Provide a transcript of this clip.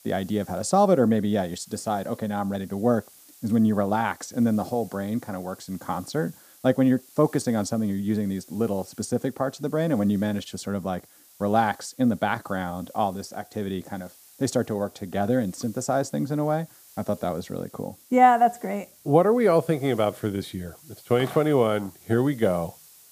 the idea of how to solve it, or maybe, yeah, you decide, okay, now I'm ready to work, is when you relax and then the whole brain kind of works in concert. Like when you're focusing on something, you're using these little specific parts of the brain. And when you manage to sort of like relax in the background, all this activity kind of they start to work together and synthesize things in a way. I thought that was really cool. Yeah, that's great. What are we all thinking about for this year? It's 2021. Here we go. Here